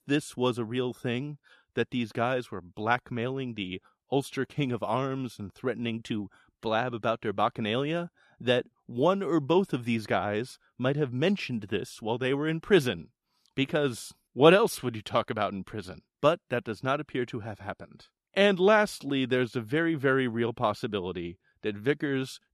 this was a real thing, that these guys were blackmailing the Ulster King of Arms and threatening to blab about their bacchanalia, that one or both of these guys might have mentioned this while they were in prison. Because what else would you talk about in prison? But that does not appear to have happened. And lastly, there's a very, very real possibility that Vickers